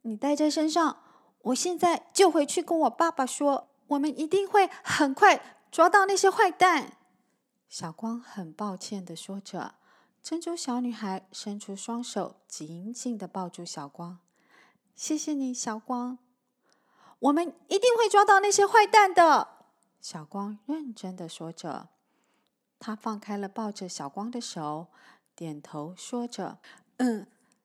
你带在身上。我现在就回去跟我爸爸说，我们一定会很快抓到那些坏蛋。小光很抱歉的说着，珍珠小女孩伸出双手紧紧的抱住小光，谢谢你，小光，我们一定会抓到那些坏蛋的。小光认真的说着，他放开了抱着小光的手，点头说着：“嗯